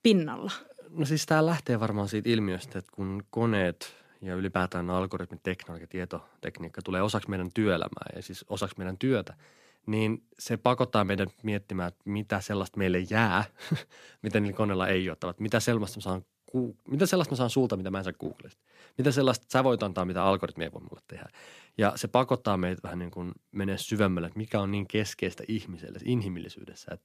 pinnalla? No siis tämä lähtee varmaan siitä ilmiöstä, että kun koneet ja ylipäätään algoritmit, teknologia, tietotekniikka tulee osaksi meidän työelämää ja siis osaksi meidän työtä, niin se pakottaa meidän miettimään, että mitä sellaista meille jää, mitä niillä koneilla ei ole. Mitä sellaista me mitä sellaista mä saan sulta, mitä mä en saa Miten Mitä sellaista sä mitä algoritmi ei voi mulle tehdä? Ja se pakottaa meitä vähän niin kuin syvemmälle, että mikä on niin keskeistä ihmiselle, inhimillisyydessä,